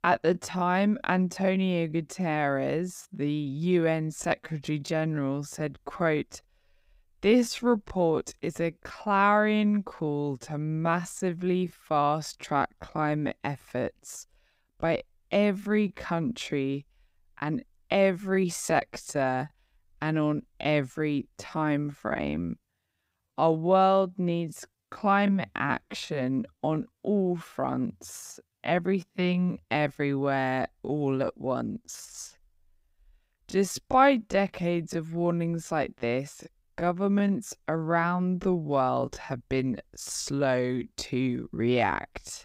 at the time, antonio guterres, the un secretary general, said, quote, this report is a clarion call to massively fast-track climate efforts by every country and every sector and on every timeframe. our world needs climate action on all fronts, everything, everywhere, all at once. Despite decades of warnings like this, governments around the world have been slow to react.